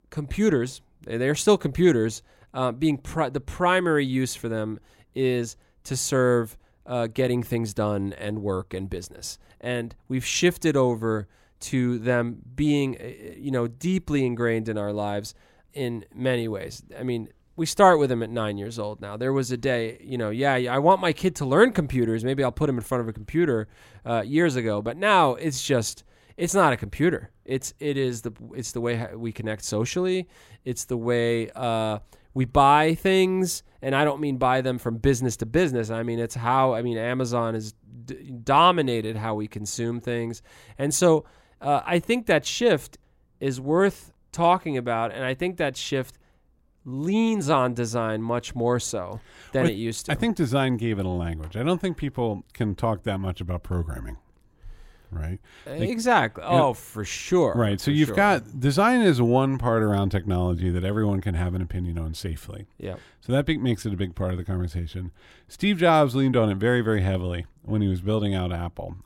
computers. They, they are still computers. Uh, being pri- the primary use for them is to serve. Uh, getting things done and work and business and we've shifted over to them being you know deeply ingrained in our lives in many ways i mean we start with them at nine years old now there was a day you know yeah i want my kid to learn computers maybe i'll put him in front of a computer uh, years ago but now it's just it's not a computer it's it is the it's the way we connect socially it's the way uh, we buy things, and I don't mean buy them from business to business. I mean, it's how, I mean, Amazon has d- dominated how we consume things. And so uh, I think that shift is worth talking about. And I think that shift leans on design much more so than well, it used to. I think design gave it a language. I don't think people can talk that much about programming right like, exactly oh you know, for sure right so you've sure. got design is one part around technology that everyone can have an opinion on safely yeah so that be- makes it a big part of the conversation steve jobs leaned on it very very heavily when he was building out apple